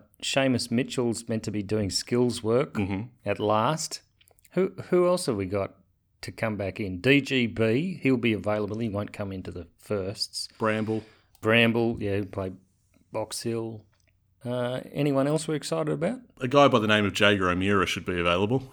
Seamus Mitchell's meant to be doing skills work mm-hmm. at last. Who who else have we got to come back in? DGB, he'll be available. He won't come into the firsts. Bramble. Bramble, yeah, play. Box Hill. Uh, anyone else we're excited about? A guy by the name of Jager O'Meara should be available.